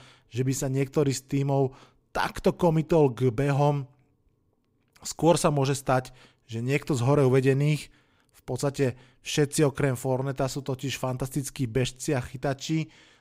že by sa niektorý z týmov takto komitol k behom. Skôr sa môže stať, že niekto z hore uvedených, v podstate všetci okrem Forneta sú totiž fantastickí bežci a chytači,